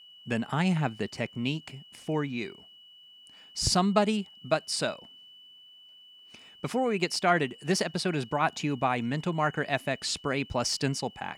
then I have the technique for you. Somebody but so. Before we get started, this episode is brought to you by Mental Marker FX Spray Plus Stencil